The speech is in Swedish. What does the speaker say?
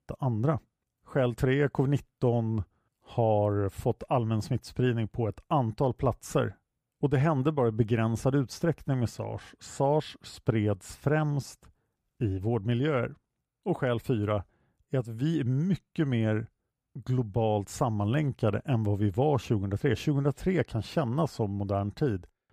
andra. Skäl 3 Covid-19 har fått allmän smittspridning på ett antal platser och det hände bara i begränsad utsträckning med sars. Sars spreds främst i vårdmiljöer. Och skäl 4 är att vi är mycket mer globalt sammanlänkade än vad vi var 2003. 2003 kan kännas som modern tid,